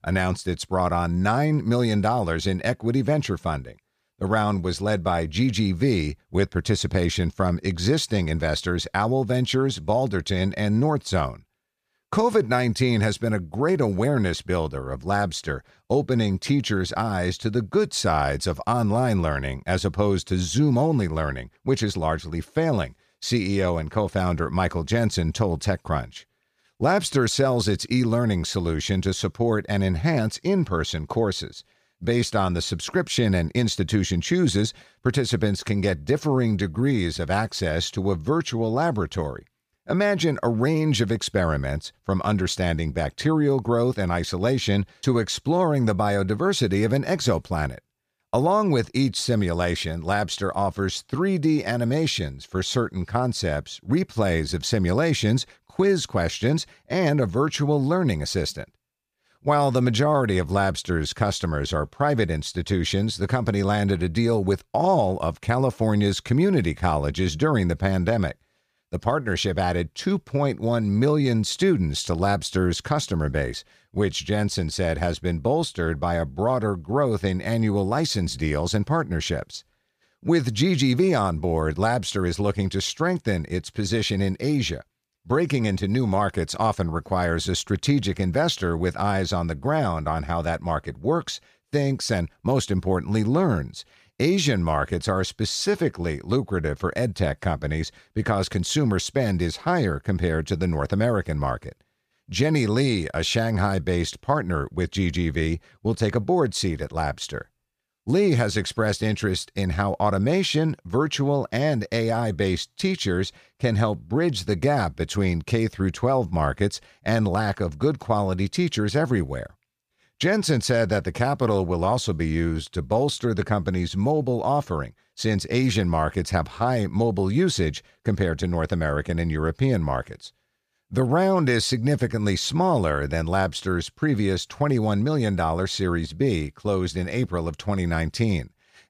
announced it's brought on $9 million in equity venture funding the round was led by GGV with participation from existing investors Owl Ventures, Balderton, and North Zone. COVID 19 has been a great awareness builder of Labster, opening teachers' eyes to the good sides of online learning as opposed to Zoom only learning, which is largely failing, CEO and co founder Michael Jensen told TechCrunch. Labster sells its e learning solution to support and enhance in person courses based on the subscription an institution chooses participants can get differing degrees of access to a virtual laboratory imagine a range of experiments from understanding bacterial growth and isolation to exploring the biodiversity of an exoplanet along with each simulation labster offers 3d animations for certain concepts replays of simulations quiz questions and a virtual learning assistant while the majority of Labster's customers are private institutions, the company landed a deal with all of California's community colleges during the pandemic. The partnership added 2.1 million students to Labster's customer base, which Jensen said has been bolstered by a broader growth in annual license deals and partnerships. With GGV on board, Labster is looking to strengthen its position in Asia. Breaking into new markets often requires a strategic investor with eyes on the ground on how that market works, thinks, and most importantly, learns. Asian markets are specifically lucrative for edtech companies because consumer spend is higher compared to the North American market. Jenny Lee, a Shanghai based partner with GGV, will take a board seat at Labster. Lee has expressed interest in how automation, virtual, and AI based teachers can help bridge the gap between K through 12 markets and lack of good quality teachers everywhere. Jensen said that the capital will also be used to bolster the company's mobile offering, since Asian markets have high mobile usage compared to North American and European markets. The round is significantly smaller than Labster's previous $21 million Series B, closed in April of 2019,